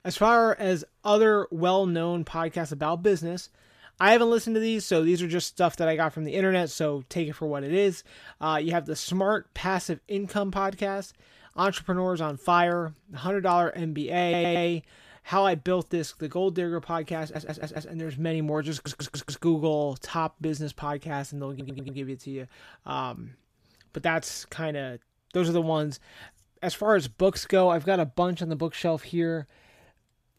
As far as other well-known podcasts about business, I haven't listened to these, so these are just stuff that I got from the internet, so take it for what it is. Uh, you have the Smart Passive Income podcast, Entrepreneurs on Fire, $100 MBA, How I Built This, the Gold Digger podcast, and there's many more. Just Google top business podcasts and they'll give it to you. Um, but that's kind of... Those are the ones... As far as books go, I've got a bunch on the bookshelf here.